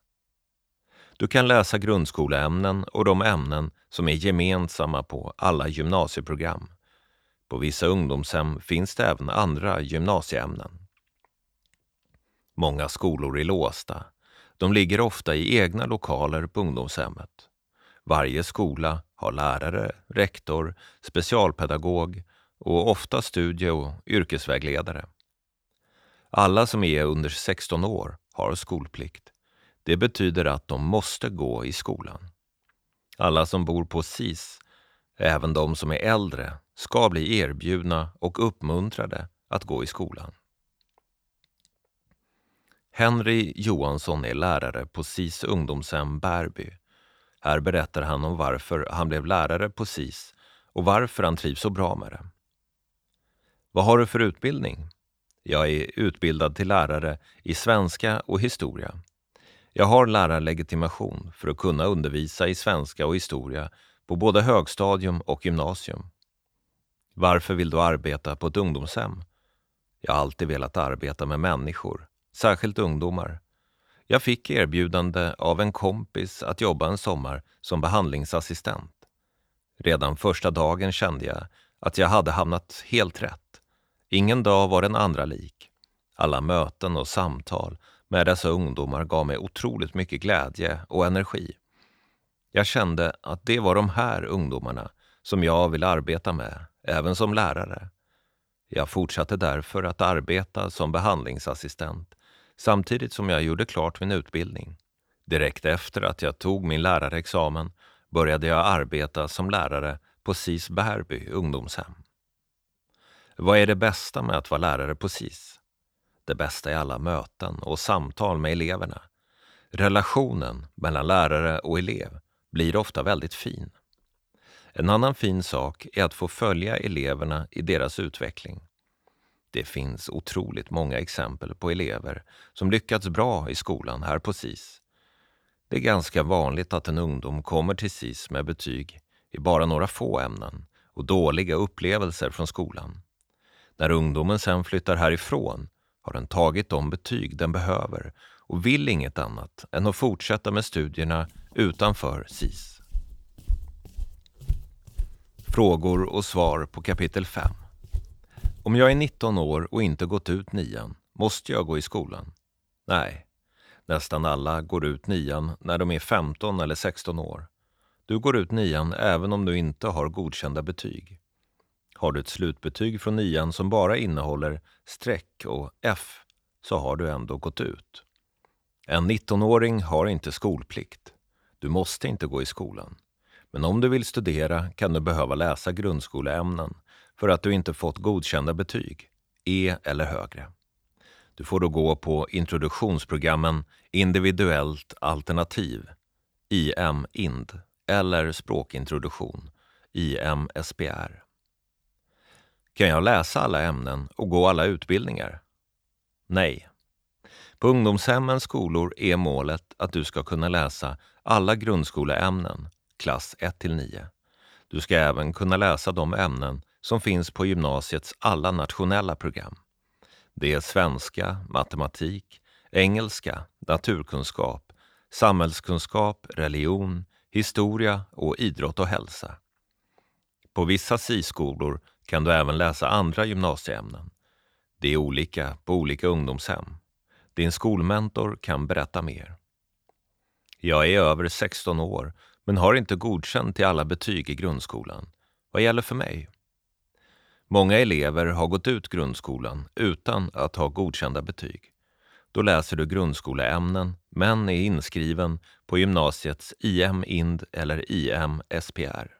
Du kan läsa grundskoleämnen och de ämnen som är gemensamma på alla gymnasieprogram. På vissa ungdomshem finns det även andra gymnasieämnen. Många skolor är låsta. De ligger ofta i egna lokaler på ungdomshemmet. Varje skola har lärare, rektor, specialpedagog och ofta studie och yrkesvägledare. Alla som är under 16 år har skolplikt. Det betyder att de måste gå i skolan. Alla som bor på SIS, även de som är äldre, ska bli erbjudna och uppmuntrade att gå i skolan. Henry Johansson är lärare på SIS ungdomshem Bärby här berättar han om varför han blev lärare på SIS och varför han trivs så bra med det. Vad har du för utbildning? Jag är utbildad till lärare i svenska och historia. Jag har lärarlegitimation för att kunna undervisa i svenska och historia på både högstadium och gymnasium. Varför vill du arbeta på ett ungdomshem? Jag har alltid velat arbeta med människor, särskilt ungdomar. Jag fick erbjudande av en kompis att jobba en sommar som behandlingsassistent. Redan första dagen kände jag att jag hade hamnat helt rätt. Ingen dag var den andra lik. Alla möten och samtal med dessa ungdomar gav mig otroligt mycket glädje och energi. Jag kände att det var de här ungdomarna som jag ville arbeta med, även som lärare. Jag fortsatte därför att arbeta som behandlingsassistent samtidigt som jag gjorde klart min utbildning. Direkt efter att jag tog min lärarexamen började jag arbeta som lärare på Sis Bärby ungdomshem. Vad är det bästa med att vara lärare på Sis? Det bästa är alla möten och samtal med eleverna. Relationen mellan lärare och elev blir ofta väldigt fin. En annan fin sak är att få följa eleverna i deras utveckling det finns otroligt många exempel på elever som lyckats bra i skolan här på Sis. Det är ganska vanligt att en ungdom kommer till Sis med betyg i bara några få ämnen och dåliga upplevelser från skolan. När ungdomen sen flyttar härifrån har den tagit de betyg den behöver och vill inget annat än att fortsätta med studierna utanför Sis. Frågor och svar på kapitel 5 om jag är 19 år och inte gått ut nian, måste jag gå i skolan? Nej, nästan alla går ut nian när de är 15 eller 16 år. Du går ut nian även om du inte har godkända betyg. Har du ett slutbetyg från nian som bara innehåller streck och F, så har du ändå gått ut. En 19-åring har inte skolplikt. Du måste inte gå i skolan. Men om du vill studera kan du behöva läsa grundskoleämnen för att du inte fått godkända betyg, E eller högre. Du får då gå på introduktionsprogrammen Individuellt alternativ, IM-IND eller Språkintroduktion, Spr. Kan jag läsa alla ämnen och gå alla utbildningar? Nej. På ungdomshemmens skolor är målet att du ska kunna läsa alla grundskoleämnen, klass 1-9. Du ska även kunna läsa de ämnen som finns på gymnasiets alla nationella program. Det är svenska, matematik, engelska, naturkunskap, samhällskunskap, religion, historia och idrott och hälsa. På vissa siskolor kan du även läsa andra gymnasieämnen. Det är olika på olika ungdomshem. Din skolmentor kan berätta mer. Jag är över 16 år men har inte godkänt till alla betyg i grundskolan. Vad gäller för mig? Många elever har gått ut grundskolan utan att ha godkända betyg. Då läser du grundskoleämnen men är inskriven på gymnasiets IM-ind eller IM-SPR.